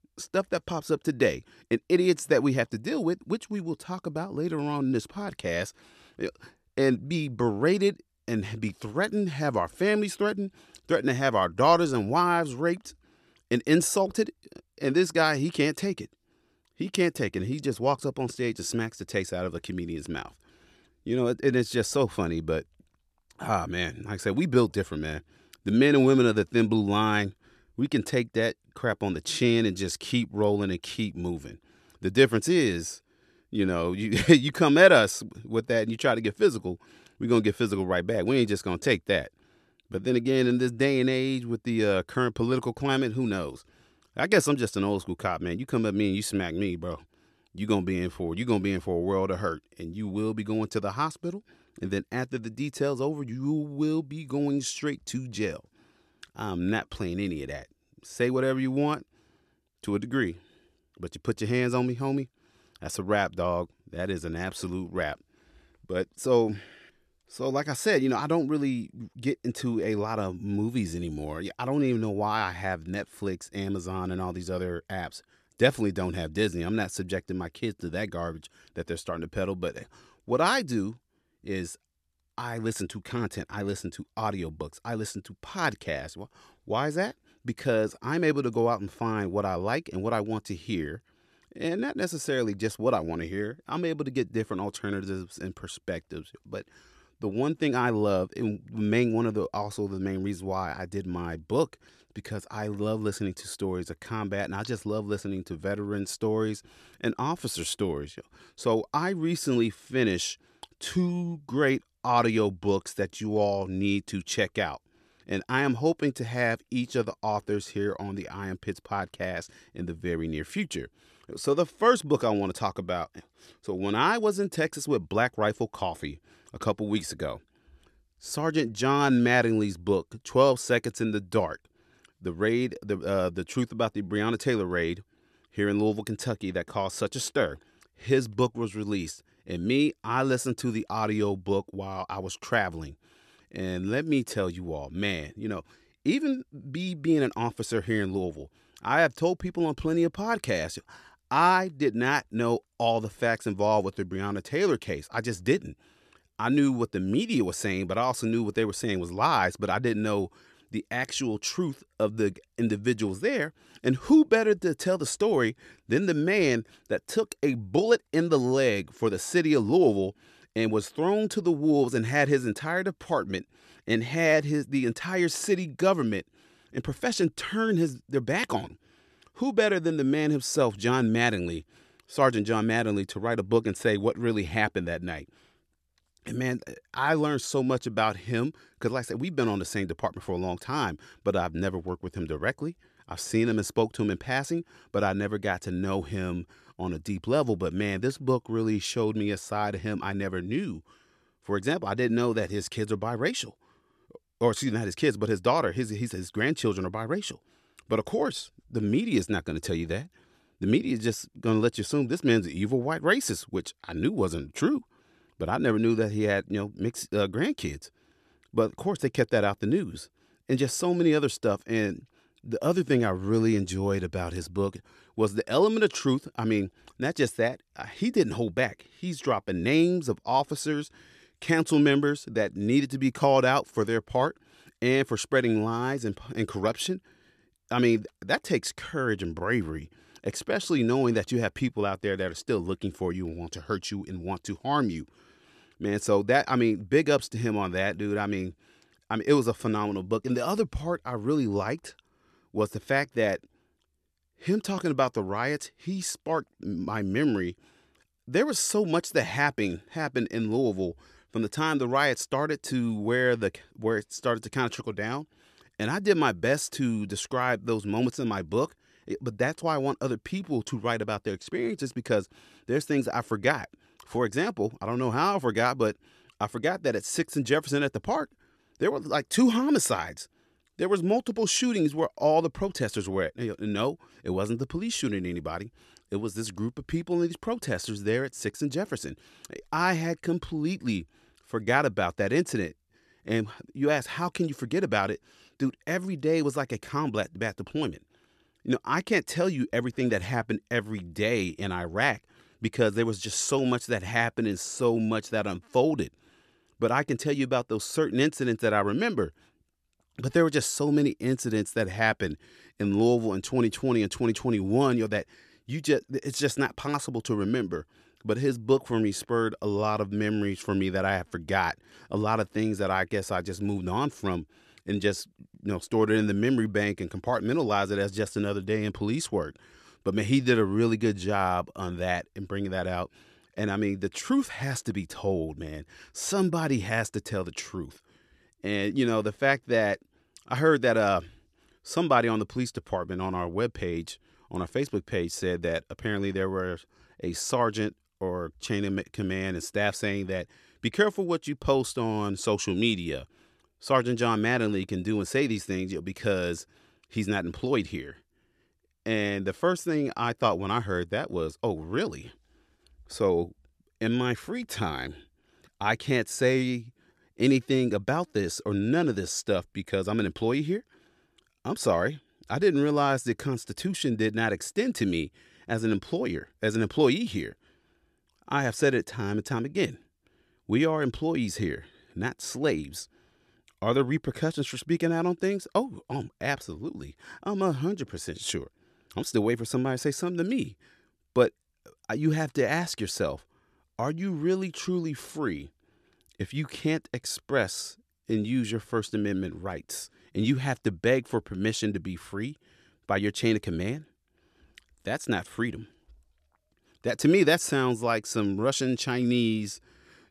stuff that pops up today and idiots that we have to deal with, which we will talk about later on in this podcast, and be berated and be threatened, have our families threatened, threatened to have our daughters and wives raped and insulted. And this guy, he can't take it. He can't take it. He just walks up on stage and smacks the taste out of a comedian's mouth. You know, and it's just so funny, but. Ah man, like I said, we built different man. The men and women of the thin blue line, we can take that crap on the chin and just keep rolling and keep moving. The difference is, you know you you come at us with that and you try to get physical. We're gonna get physical right back. We ain't just gonna take that. but then again, in this day and age with the uh, current political climate, who knows? I guess I'm just an old school cop man. you come at me and you smack me, bro. you're gonna be in for. you're gonna be in for a world of hurt and you will be going to the hospital and then after the details over you will be going straight to jail. I'm not playing any of that. Say whatever you want to a degree. But you put your hands on me, homie? That's a rap, dog. That is an absolute rap. But so so like I said, you know, I don't really get into a lot of movies anymore. I don't even know why I have Netflix, Amazon and all these other apps. Definitely don't have Disney. I'm not subjecting my kids to that garbage that they're starting to pedal, but what I do is i listen to content i listen to audiobooks i listen to podcasts well, why is that because i'm able to go out and find what i like and what i want to hear and not necessarily just what i want to hear i'm able to get different alternatives and perspectives but the one thing i love and the main one of the also the main reason why i did my book because i love listening to stories of combat and i just love listening to veteran stories and officer stories so i recently finished two great audio books that you all need to check out and i am hoping to have each of the authors here on the iron Pitts podcast in the very near future so the first book i want to talk about so when i was in texas with black rifle coffee a couple of weeks ago sergeant john Mattingly's book 12 seconds in the dark the raid the, uh, the truth about the breonna taylor raid here in louisville kentucky that caused such a stir his book was released and me, I listened to the audio book while I was traveling. And let me tell you all, man, you know, even be being an officer here in Louisville, I have told people on plenty of podcasts I did not know all the facts involved with the Breonna Taylor case. I just didn't. I knew what the media was saying, but I also knew what they were saying was lies, but I didn't know. The actual truth of the individuals there, and who better to tell the story than the man that took a bullet in the leg for the city of Louisville, and was thrown to the wolves, and had his entire department, and had his the entire city government, and profession turn his their back on? Who better than the man himself, John Mattingly, Sergeant John Mattingly, to write a book and say what really happened that night? And man, I learned so much about him because, like I said, we've been on the same department for a long time, but I've never worked with him directly. I've seen him and spoke to him in passing, but I never got to know him on a deep level. But man, this book really showed me a side of him I never knew. For example, I didn't know that his kids are biracial, or excuse me, not his kids, but his daughter. His, his, his grandchildren are biracial. But of course, the media is not going to tell you that. The media is just going to let you assume this man's an evil white racist, which I knew wasn't true. But I never knew that he had, you know, mixed uh, grandkids. But of course, they kept that out the news, and just so many other stuff. And the other thing I really enjoyed about his book was the element of truth. I mean, not just that uh, he didn't hold back. He's dropping names of officers, council members that needed to be called out for their part and for spreading lies and, and corruption. I mean, that takes courage and bravery, especially knowing that you have people out there that are still looking for you and want to hurt you and want to harm you. Man, so that I mean big ups to him on that, dude. I mean, I mean it was a phenomenal book. And the other part I really liked was the fact that him talking about the riots, he sparked my memory. There was so much that happened happened in Louisville from the time the riots started to where the where it started to kind of trickle down. And I did my best to describe those moments in my book, but that's why I want other people to write about their experiences because there's things I forgot. For example, I don't know how I forgot, but I forgot that at six and Jefferson at the park, there were like two homicides. There was multiple shootings where all the protesters were at. No, it wasn't the police shooting anybody. It was this group of people and these protesters there at Six and Jefferson. I had completely forgot about that incident and you ask, how can you forget about it? Dude, every day was like a combat bat deployment. You know, I can't tell you everything that happened every day in Iraq because there was just so much that happened and so much that unfolded. But I can tell you about those certain incidents that I remember. But there were just so many incidents that happened in Louisville in 2020 and 2021, you know, that you just it's just not possible to remember. But his book for me spurred a lot of memories for me that I have forgot. A lot of things that I guess I just moved on from and just, you know, stored it in the memory bank and compartmentalize it as just another day in police work. But man, he did a really good job on that and bringing that out. And I mean, the truth has to be told, man. Somebody has to tell the truth. And, you know, the fact that I heard that uh, somebody on the police department on our Web page, on our Facebook page, said that apparently there was a sergeant or chain of command and staff saying that, be careful what you post on social media. Sergeant John Madenley can do and say these things you know, because he's not employed here. And the first thing I thought when I heard that was, oh, really? So, in my free time, I can't say anything about this or none of this stuff because I'm an employee here? I'm sorry. I didn't realize the Constitution did not extend to me as an employer, as an employee here. I have said it time and time again. We are employees here, not slaves. Are there repercussions for speaking out on things? Oh, oh absolutely. I'm 100% sure. I'm still waiting for somebody to say something to me. But you have to ask yourself are you really truly free if you can't express and use your First Amendment rights and you have to beg for permission to be free by your chain of command? That's not freedom. That to me, that sounds like some Russian Chinese,